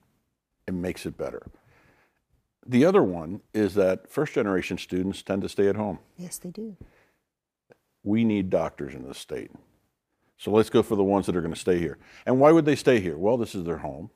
it makes it better the other one is that first generation students tend to stay at home yes they do we need doctors in the state so let's go for the ones that are going to stay here and why would they stay here well this is their home